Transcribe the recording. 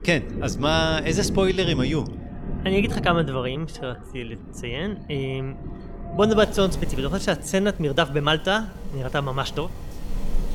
כן, אז מה, איזה ספוילרים היו? אני אגיד לך כמה דברים שרציתי לציין. בוא נדבר על ציונות ספציפיות. אני לא חושבת שהצנת מרדף במלטה נראתה ממש טוב.